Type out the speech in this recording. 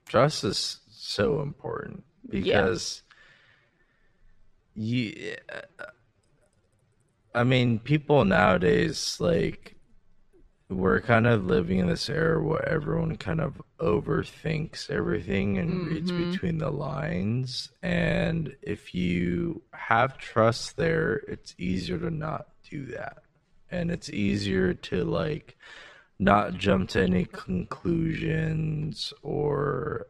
trust is so important because yep. you i mean people nowadays like we're kind of living in this era where everyone kind of overthinks everything and mm-hmm. reads between the lines. And if you have trust there, it's easier to not do that. And it's easier to like not jump to any conclusions or